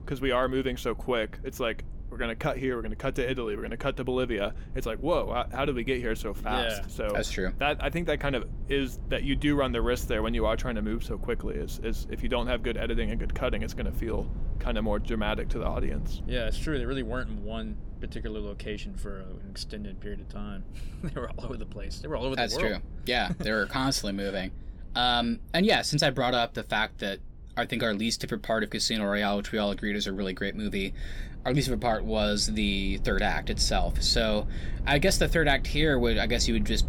we are moving so quick it's like we're going to cut here we're going to cut to italy we're going to cut to bolivia it's like whoa how did we get here so fast yeah, so that's true that i think that kind of is that you do run the risk there when you are trying to move so quickly is, is if you don't have good editing and good cutting it's going to feel kind of more dramatic to the audience yeah it's true they really weren't in one particular location for an extended period of time they were all over the place they were all over that's the world. that's true yeah they were constantly moving um and yeah since i brought up the fact that I think our least different part of Casino Royale, which we all agreed is a really great movie, our least different part was the third act itself. So I guess the third act here would, I guess you would just